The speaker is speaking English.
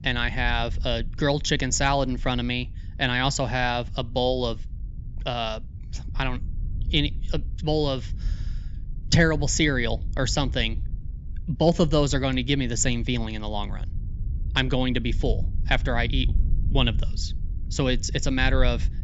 and I have a grilled chicken salad in front of me, and I also have a bowl of, uh, I don't any a bowl of terrible cereal or something both of those are going to give me the same feeling in the long run i'm going to be full after i eat one of those so it's it's a matter of